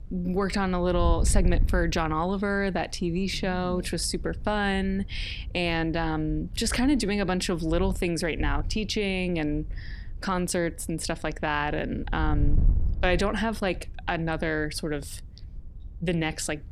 worked on a little segment for John Oliver, that TV show, mm-hmm. which was super fun. And um, just kind of doing a bunch of little things right now, teaching and concerts and stuff like that. And, um, but I don't have like another sort of the next like